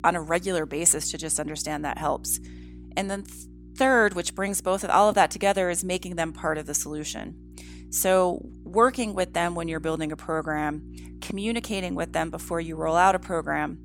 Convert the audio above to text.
on a regular basis to just understand that helps and then th- third which brings both of all of that together is making them part of the solution so working with them when you're building a program communicating with them before you roll out a program